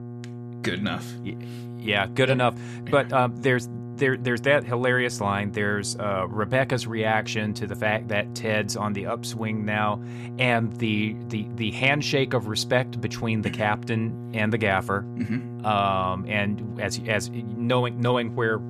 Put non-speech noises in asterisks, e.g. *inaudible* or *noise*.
Good enough. Yeah, good yeah. enough. But um, there's there there's that hilarious line. There's uh, Rebecca's reaction to the fact that Ted's on the upswing now, and the the, the handshake of respect between the *laughs* captain and the gaffer, mm-hmm. um, and as as knowing knowing where.